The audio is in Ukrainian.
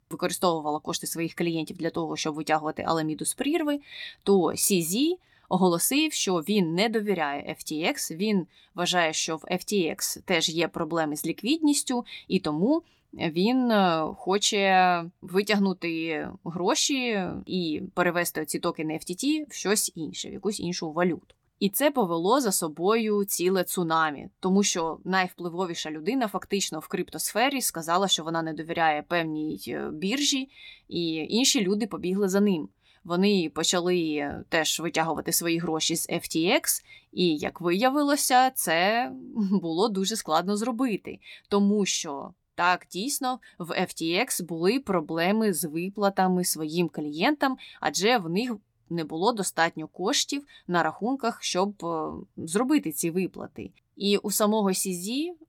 використовувала кошти своїх клієнтів для того, щоб витягувати Аламіду з прірви, то Сізі оголосив, що він не довіряє FTX, Він вважає, що в FTX теж є проблеми з ліквідністю і тому. Він хоче витягнути гроші і перевести ці токени FTT в в щось інше, в якусь іншу валюту. І це повело за собою ціле цунамі, тому що найвпливовіша людина фактично в криптосфері сказала, що вона не довіряє певній біржі, і інші люди побігли за ним. Вони почали теж витягувати свої гроші з FTX, і як виявилося, це було дуже складно зробити, тому що. Так, дійсно, в FTX були проблеми з виплатами своїм клієнтам, адже в них не було достатньо коштів на рахунках, щоб зробити ці виплати. І у самого Сізі